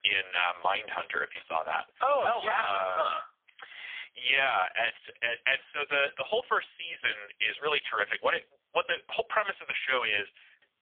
in uh, Mindhunter, if you saw that. Oh yeah, wow. um, huh. yeah. It's, it, and so the the whole first season is really terrific. What it, what the whole premise of the show is,